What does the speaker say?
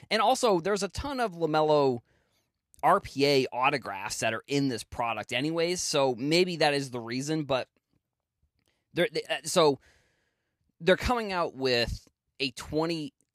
And also, there's a ton of Lamelo. RPA autographs that are in this product anyways so maybe that is the reason but they're, they so they're coming out with a 20